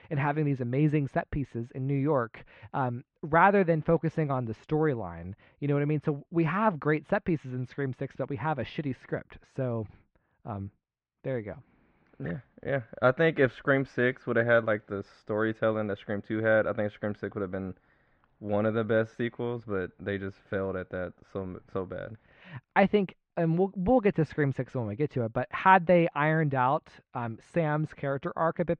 and having these amazing set pieces in New York, um, rather than focusing on the storyline. You know what I mean? So we have great set pieces in Scream Six, but we have a shitty script. So, um, there you go. Yeah, yeah. I think if Scream Six would have had like the storytelling that Scream Two had, I think Scream Six would have been one of the best sequels but they just failed at that so so bad i think and we'll, we'll get to scream six when we get to it but had they ironed out um, sam's character arc a bit